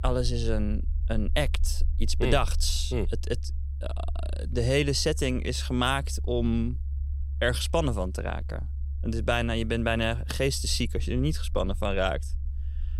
alles is een, een act, iets mm. bedachts. Mm. Het, het, de hele setting is gemaakt om er gespannen van te raken. En het is bijna, je bent bijna geestesziek als je er niet gespannen van raakt.